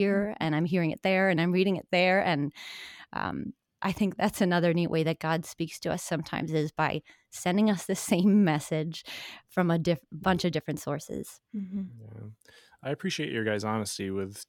and i'm hearing it there and i'm reading it there and um I think that's another neat way that God speaks to us. Sometimes is by sending us the same message from a diff- bunch of different sources. Mm-hmm. Yeah. I appreciate your guys' honesty with